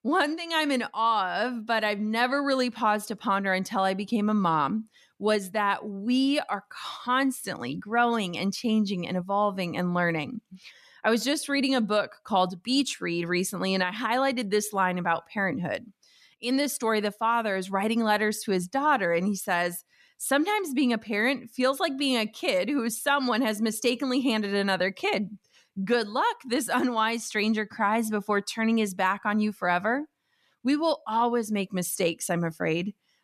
One thing I'm in awe of, but I've never really paused to ponder until I became a mom, was that we are constantly growing and changing and evolving and learning. I was just reading a book called Beach Read recently, and I highlighted this line about parenthood. In this story, the father is writing letters to his daughter and he says, Sometimes being a parent feels like being a kid who someone has mistakenly handed another kid. Good luck, this unwise stranger cries before turning his back on you forever. We will always make mistakes, I'm afraid.